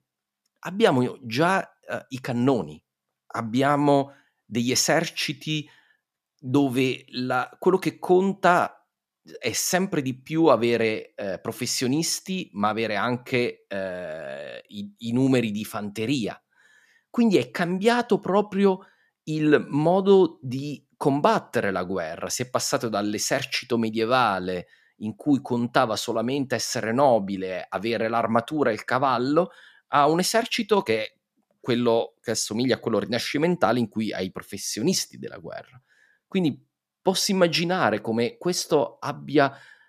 abbiamo già eh, i cannoni abbiamo degli eserciti dove la, quello che conta è sempre di più avere eh, professionisti ma avere anche eh, i, i numeri di fanteria. Quindi è cambiato proprio il modo di combattere la guerra, si è passato dall'esercito medievale in cui contava solamente essere nobile, avere l'armatura e il cavallo, a un esercito che... Quello che assomiglia a quello rinascimentale in cui i professionisti della guerra. Quindi posso immaginare come questo abbia